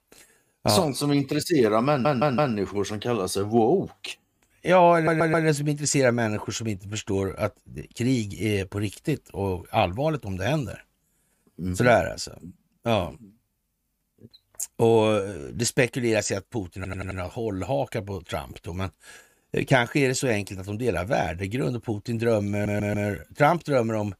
Sånt som intresserar människor som kallar sig woke? Ja, eller som intresserar människor som inte förstår att krig är på riktigt och allvarligt om det händer. Sådär alltså. Ja. Och det spekuleras i att Putin har hållhakar på Trump då. Men- Kanske är det så enkelt att de delar värdegrund och Putin drömmer, Trump drömmer om